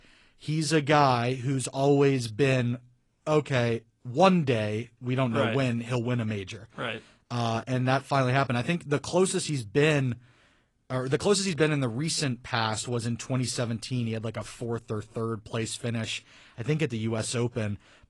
He's a guy who's always been okay. One day, we don't know right. when he'll win a major, right? Uh, and that finally happened. I think the closest he's been, or the closest he's been in the recent past, was in 2017. He had like a fourth or third place finish, I think, at the U.S. Open.